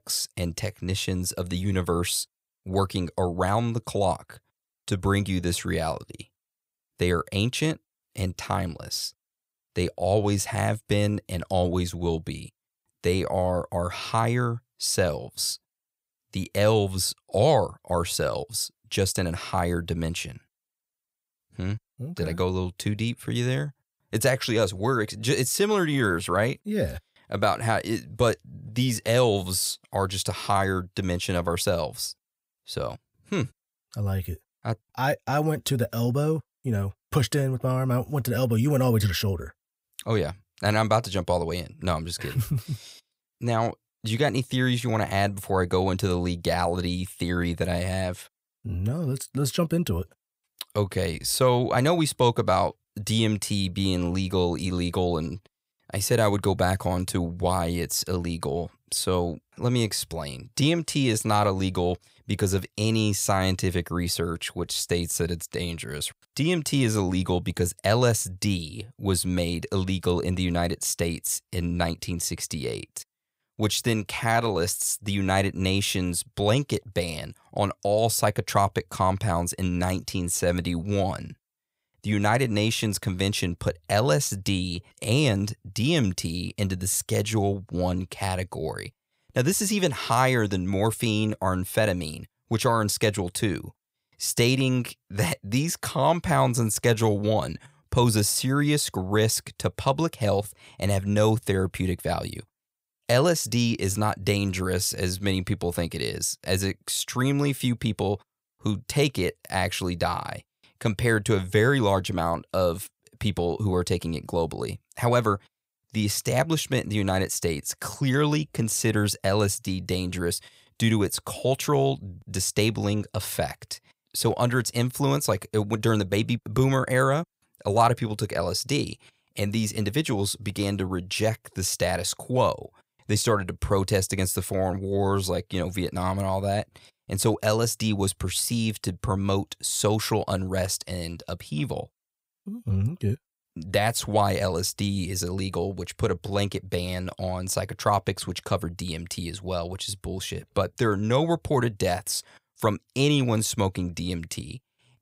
and technicians of the universe working around the clock to bring you this reality. They are ancient and timeless. They always have been and always will be. They are our higher selves. The elves are ourselves, just in a higher dimension. Hmm? Okay. Did I go a little too deep for you there? It's actually us. we ex- j- it's similar to yours, right? Yeah. About how, it, but these elves are just a higher dimension of ourselves. So, hmm. I like it. I I went to the elbow, you know, pushed in with my arm. I went to the elbow. You went all the way to the shoulder. Oh yeah. And I'm about to jump all the way in. No, I'm just kidding. now, do you got any theories you want to add before I go into the legality theory that I have? No, let's let's jump into it. Okay. So, I know we spoke about DMT being legal, illegal, and I said I would go back on to why it's illegal. So, let me explain. DMT is not illegal because of any scientific research which states that it's dangerous. DMT is illegal because LSD was made illegal in the United States in 1968, which then catalysts the United Nations blanket ban on all psychotropic compounds in 1971. The United Nations Convention put LSD and DMT into the Schedule 1 category. Now this is even higher than morphine or amphetamine, which are in Schedule 2 stating that these compounds in schedule 1 pose a serious risk to public health and have no therapeutic value. LSD is not dangerous as many people think it is, as extremely few people who take it actually die compared to a very large amount of people who are taking it globally. However, the establishment in the United States clearly considers LSD dangerous due to its cultural destabilizing effect. So under its influence like it, during the baby boomer era a lot of people took LSD and these individuals began to reject the status quo. They started to protest against the foreign wars like you know Vietnam and all that. And so LSD was perceived to promote social unrest and upheaval. Okay. That's why LSD is illegal which put a blanket ban on psychotropics which covered DMT as well, which is bullshit, but there are no reported deaths. From anyone smoking DMT,